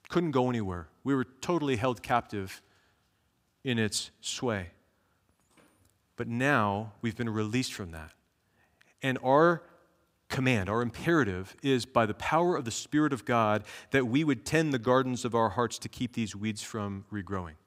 couldn't go anywhere. We were totally held captive in its sway but now we've been released from that and our command our imperative is by the power of the spirit of god that we would tend the gardens of our hearts to keep these weeds from regrowing